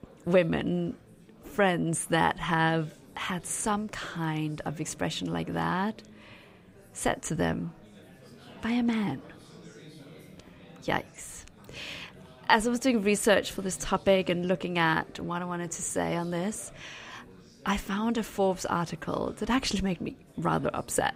women, friends that have had some kind of expression like that. Said to them, by a man. Yikes! As I was doing research for this topic and looking at what I wanted to say on this, I found a Forbes article that actually made me rather